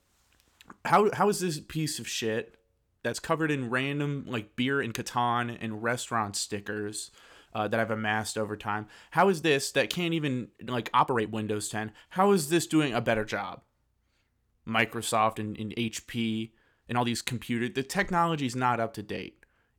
how how is this piece of shit that's covered in random like beer and katan and restaurant stickers uh, that I've amassed over time? How is this that can't even like operate Windows 10? How is this doing a better job? Microsoft and and HP and all these computers, the technology's not up to date.